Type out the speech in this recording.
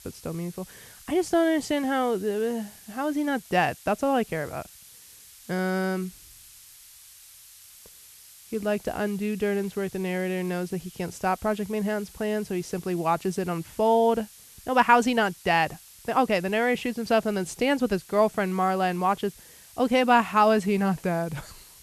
but still meaningful. I just don't understand how the, how is he not dead? That's all I care about. Um, he'd like to undo Durden's work. The narrator knows that he can't stop Project Manhattan's plan, so he simply watches it unfold. No, but how is he not dead? Okay, the narrator shoots himself and then stands with his girlfriend Marla and watches Okay, but how is he not dead?